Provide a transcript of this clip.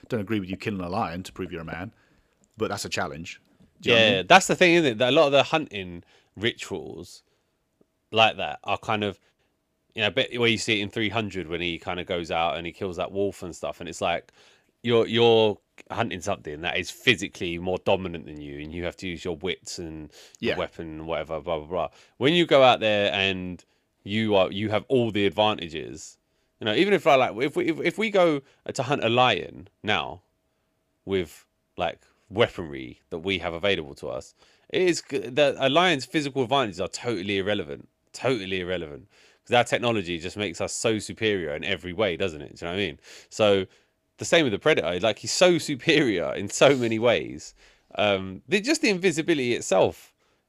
Don't agree with you killing a lion to prove you're a man, but that's a challenge. Yeah, I mean? that's the thing, isn't it? That a lot of the hunting rituals like that are kind of, you know, where well, you see it in Three Hundred when he kind of goes out and he kills that wolf and stuff, and it's like you're you're hunting something that is physically more dominant than you, and you have to use your wits and your yeah. weapon and whatever. Blah blah blah. When you go out there and you are you have all the advantages. You know, even if I like, if we, if, if we go to hunt a lion now, with like weaponry that we have available to us, it is that a lion's physical advantages are totally irrelevant, totally irrelevant. Because our technology just makes us so superior in every way, doesn't it? Do you know what I mean? So the same with the predator, like he's so superior in so many ways. Um, they, just the invisibility itself,